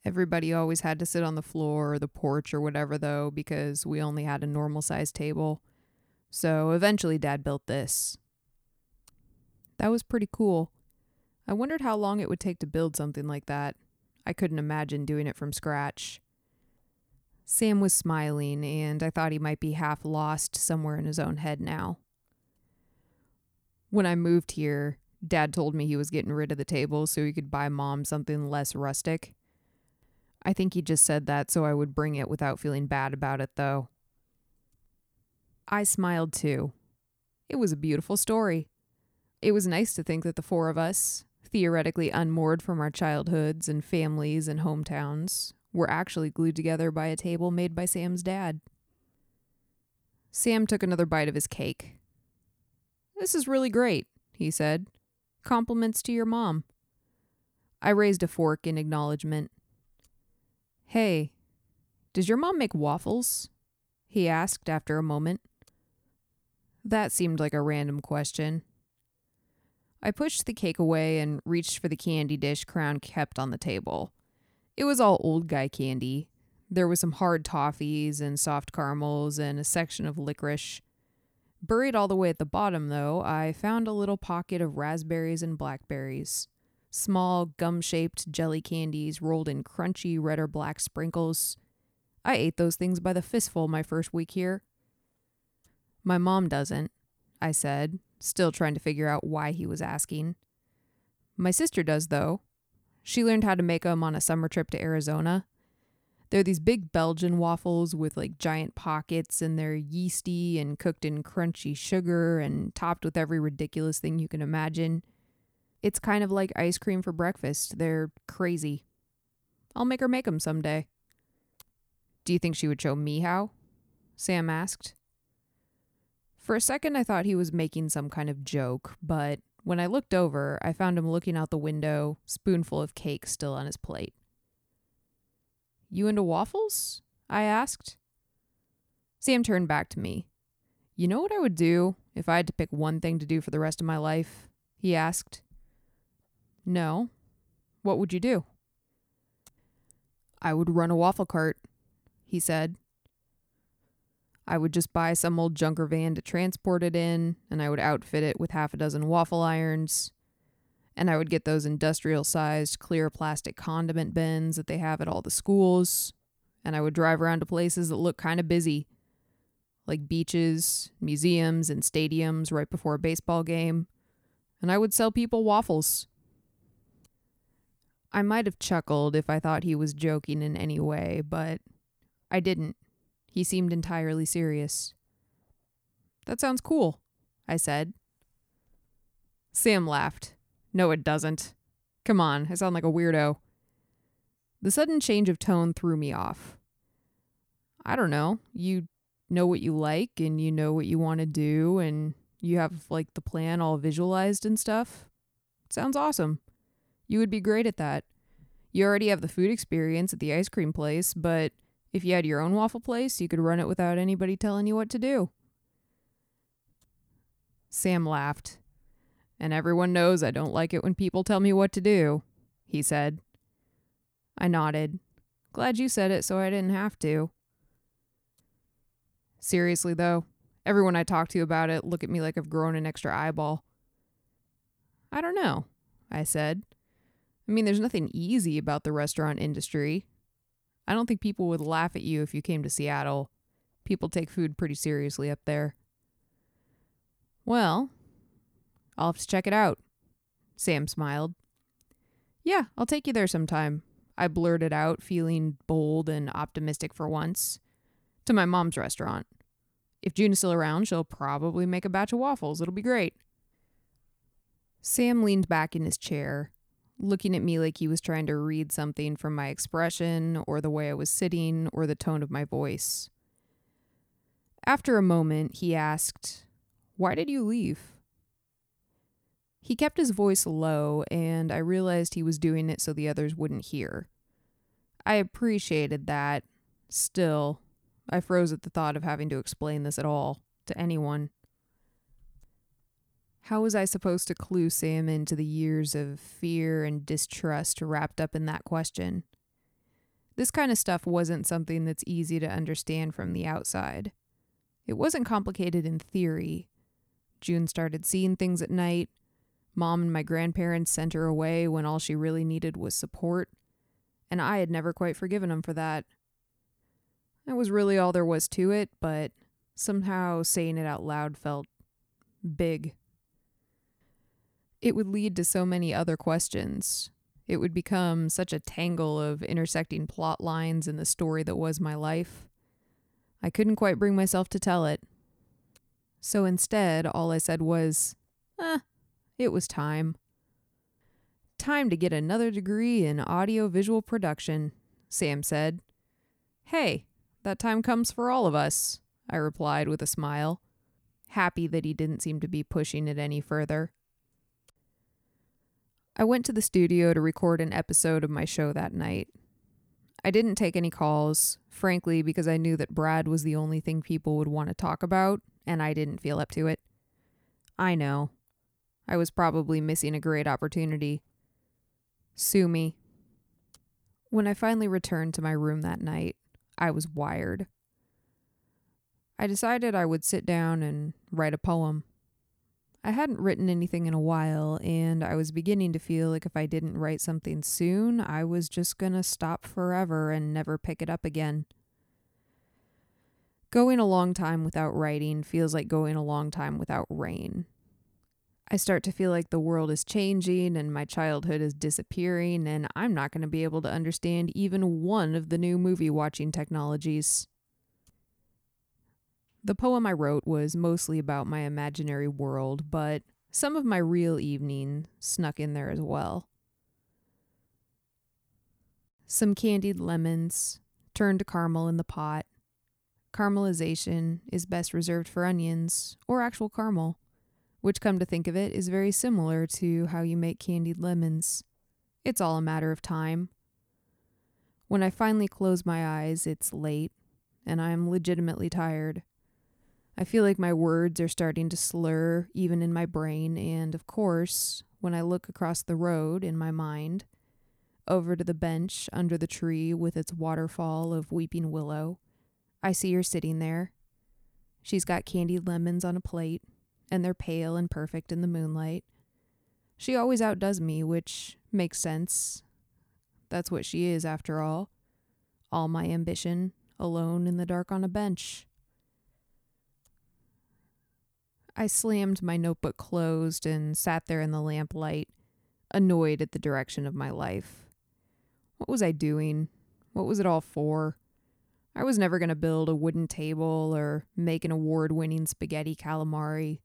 Everybody always had to sit on the floor or the porch or whatever, though, because we only had a normal sized table. So eventually, Dad built this. That was pretty cool. I wondered how long it would take to build something like that. I couldn't imagine doing it from scratch. Sam was smiling, and I thought he might be half lost somewhere in his own head now. When I moved here, Dad told me he was getting rid of the table so he could buy mom something less rustic. I think he just said that so I would bring it without feeling bad about it, though. I smiled, too. It was a beautiful story. It was nice to think that the four of us, theoretically unmoored from our childhoods and families and hometowns, were actually glued together by a table made by Sam's dad. Sam took another bite of his cake. This is really great, he said. Compliments to your mom. I raised a fork in acknowledgment. Hey, does your mom make waffles? He asked after a moment. That seemed like a random question. I pushed the cake away and reached for the candy dish crown kept on the table. It was all old guy candy. There were some hard toffees and soft caramels and a section of licorice. Buried all the way at the bottom, though, I found a little pocket of raspberries and blackberries. Small, gum shaped jelly candies rolled in crunchy red or black sprinkles. I ate those things by the fistful my first week here. My mom doesn't, I said, still trying to figure out why he was asking. My sister does, though. She learned how to make them on a summer trip to Arizona. They're these big Belgian waffles with like giant pockets and they're yeasty and cooked in crunchy sugar and topped with every ridiculous thing you can imagine. It's kind of like ice cream for breakfast. They're crazy. I'll make her make them someday. Do you think she would show me how? Sam asked. For a second, I thought he was making some kind of joke, but when I looked over, I found him looking out the window, spoonful of cake still on his plate. You into waffles? I asked. Sam turned back to me. You know what I would do if I had to pick one thing to do for the rest of my life? He asked. No. What would you do? I would run a waffle cart, he said. I would just buy some old junker van to transport it in, and I would outfit it with half a dozen waffle irons. And I would get those industrial sized clear plastic condiment bins that they have at all the schools. And I would drive around to places that look kind of busy, like beaches, museums, and stadiums right before a baseball game. And I would sell people waffles i might have chuckled if i thought he was joking in any way but i didn't he seemed entirely serious that sounds cool i said sam laughed no it doesn't come on i sound like a weirdo. the sudden change of tone threw me off i don't know you know what you like and you know what you want to do and you have like the plan all visualized and stuff it sounds awesome. You would be great at that. You already have the food experience at the ice cream place, but if you had your own waffle place, you could run it without anybody telling you what to do. Sam laughed. And everyone knows I don't like it when people tell me what to do, he said. I nodded. Glad you said it so I didn't have to. Seriously though, everyone I talk to about it look at me like I've grown an extra eyeball. I don't know, I said. I mean, there's nothing easy about the restaurant industry. I don't think people would laugh at you if you came to Seattle. People take food pretty seriously up there. Well, I'll have to check it out. Sam smiled. Yeah, I'll take you there sometime, I blurted out, feeling bold and optimistic for once. To my mom's restaurant. If June is still around, she'll probably make a batch of waffles. It'll be great. Sam leaned back in his chair. Looking at me like he was trying to read something from my expression or the way I was sitting or the tone of my voice. After a moment, he asked, Why did you leave? He kept his voice low, and I realized he was doing it so the others wouldn't hear. I appreciated that. Still, I froze at the thought of having to explain this at all to anyone. How was I supposed to clue Sam into the years of fear and distrust wrapped up in that question? This kind of stuff wasn't something that's easy to understand from the outside. It wasn't complicated in theory. June started seeing things at night. Mom and my grandparents sent her away when all she really needed was support. And I had never quite forgiven them for that. That was really all there was to it, but somehow saying it out loud felt big it would lead to so many other questions it would become such a tangle of intersecting plot lines in the story that was my life i couldn't quite bring myself to tell it so instead all i said was uh eh, it was time time to get another degree in audiovisual production sam said hey that time comes for all of us i replied with a smile happy that he didn't seem to be pushing it any further I went to the studio to record an episode of my show that night. I didn't take any calls, frankly, because I knew that Brad was the only thing people would want to talk about, and I didn't feel up to it. I know. I was probably missing a great opportunity. Sue me. When I finally returned to my room that night, I was wired. I decided I would sit down and write a poem. I hadn't written anything in a while, and I was beginning to feel like if I didn't write something soon, I was just gonna stop forever and never pick it up again. Going a long time without writing feels like going a long time without rain. I start to feel like the world is changing, and my childhood is disappearing, and I'm not gonna be able to understand even one of the new movie watching technologies. The poem I wrote was mostly about my imaginary world, but some of my real evening snuck in there as well. Some candied lemons turned to caramel in the pot. Caramelization is best reserved for onions or actual caramel, which, come to think of it, is very similar to how you make candied lemons. It's all a matter of time. When I finally close my eyes, it's late, and I am legitimately tired. I feel like my words are starting to slur even in my brain, and of course, when I look across the road in my mind, over to the bench under the tree with its waterfall of weeping willow, I see her sitting there. She's got candied lemons on a plate, and they're pale and perfect in the moonlight. She always outdoes me, which makes sense. That's what she is, after all. All my ambition, alone in the dark on a bench. I slammed my notebook closed and sat there in the lamplight, annoyed at the direction of my life. What was I doing? What was it all for? I was never going to build a wooden table or make an award winning spaghetti calamari.